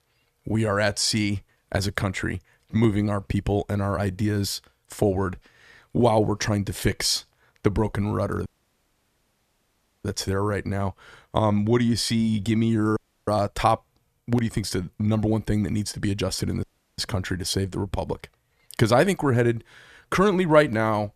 we are at sea as a country, moving our people and our ideas forward, while we're trying to fix the broken rudder that's there right now. Um, what do you see? Give me your uh, top. What do you think is the number one thing that needs to be adjusted in this country to save the republic? Because I think we're headed, currently right now,